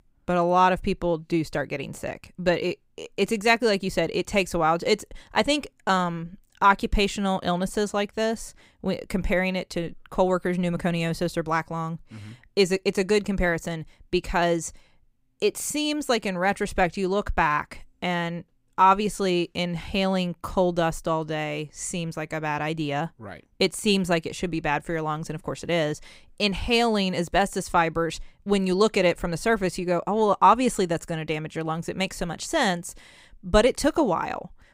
but a lot of people do start getting sick but it, it's exactly like you said it takes a while it's i think um, occupational illnesses like this comparing it to co workers pneumoconiosis or black long, mm-hmm. is it's a good comparison because it seems like in retrospect you look back and Obviously, inhaling coal dust all day seems like a bad idea. Right. It seems like it should be bad for your lungs. And of course, it is. Inhaling asbestos fibers, when you look at it from the surface, you go, oh, well, obviously that's going to damage your lungs. It makes so much sense. But it took a while.